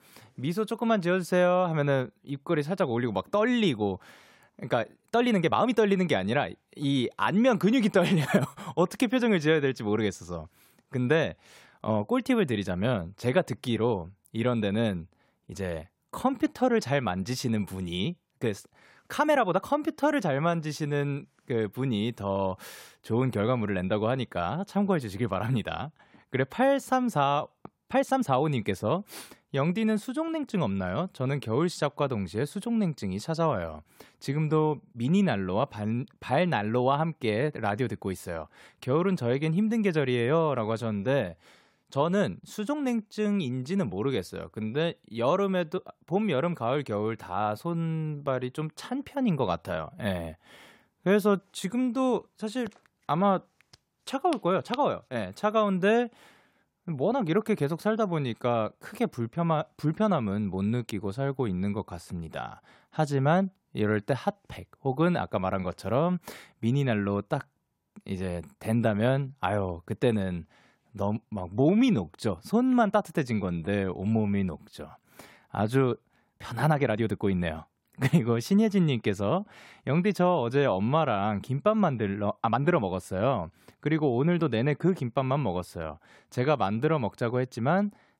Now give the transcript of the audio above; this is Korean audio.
미소 조금만 지어주세요 하면은 입꼬리 살짝 올리고 막 떨리고. 그러니까 떨리는 게 마음이 떨리는 게 아니라 이 안면 근육이 떨려요. 어떻게 표정을 지어야 될지 모르겠어서. 근데 어, 꿀팁을 드리자면, 제가 듣기로, 이런 데는, 이제, 컴퓨터를 잘 만지시는 분이, 그, 카메라보다 컴퓨터를 잘 만지시는 그, 분이 더 좋은 결과물을 낸다고 하니까, 참고해 주시길 바랍니다. 그래, 834, 8345님께서, 영디는 수족냉증 없나요? 저는 겨울 시작과 동시에 수족냉증이 찾아와요. 지금도 미니 난로와 발, 발 난로와 함께 라디오 듣고 있어요. 겨울은 저에겐 힘든 계절이에요라고 하셨는데 저는 수족냉증인지는 모르겠어요. 근데 여름에도 봄 여름 가을 겨울 다 손발이 좀찬 편인 것 같아요. 예 네. 그래서 지금도 사실 아마 차가울 거예요 차가워요. 예 네, 차가운데 워낙 이렇게 계속 살다 보니까 크게 불편하, 불편함은 못 느끼고 살고 있는 것 같습니다 하지만 이럴 때 핫팩 혹은 아까 말한 것처럼 미니 날로 딱 이제 된다면 아유 그때는 너막 몸이 녹죠 손만 따뜻해진 건데 온몸이 녹죠 아주 편안하게 라디오 듣고 있네요. 그리고 신예진님께서 영디 저 어제 엄마랑 김밥 만들러 아 만들어 먹었어요. 그리고 오늘도 내내 그 김밥만 먹었어요. 제가 만들어 먹자고 했지만